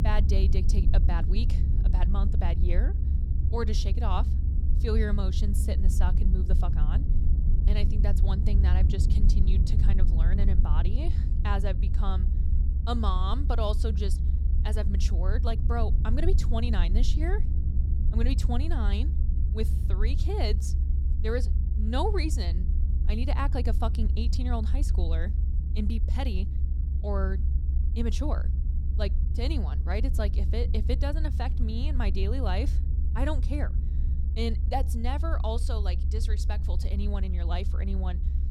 bad day dictate a bad week, a bad month, a bad year, or to shake it off, feel your emotions sit in the suck and move the fuck on. And I think that's one thing that I've just continued to kind of learn and embody as I've become a mom, but also just as I've matured. Like, bro, I'm going to be 29 this year. I'm going to be 29 with three kids. There is no reason I need to act like a fucking 18 year old high schooler. And be petty or immature, like to anyone, right? It's like if it, if it doesn't affect me in my daily life, I don't care. And that's never also like disrespectful to anyone in your life or anyone